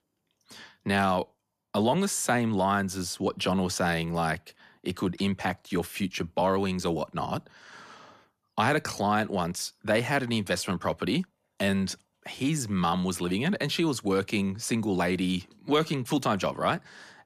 Now, along the same lines as what John was saying, like it could impact your future borrowings or whatnot. I had a client once, they had an investment property and his mum was living in it and she was working single lady, working full time job, right?